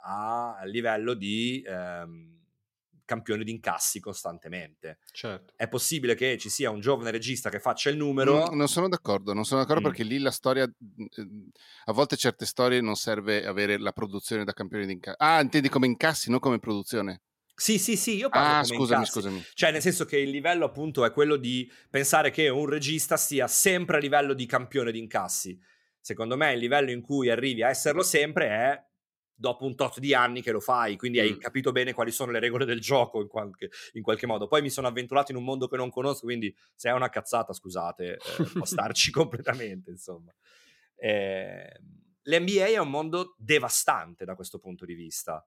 a, a livello di ehm, Campione di incassi, costantemente certo. è possibile che ci sia un giovane regista che faccia il numero. No, non sono d'accordo, non sono d'accordo mm. perché lì la storia. A volte, certe storie non serve avere la produzione da campione di incassi. Ah, intendi come incassi, non come produzione? Sì, sì, sì. Io parlo Ah, come scusami, incassi. scusami, cioè nel senso che il livello appunto è quello di pensare che un regista sia sempre a livello di campione di incassi. Secondo me, il livello in cui arrivi a esserlo sempre è dopo un tot di anni che lo fai, quindi mm. hai capito bene quali sono le regole del gioco in qualche, in qualche modo. Poi mi sono avventurato in un mondo che non conosco, quindi se è una cazzata, scusate, eh, posso starci completamente, insomma. Eh, L'NBA è un mondo devastante da questo punto di vista.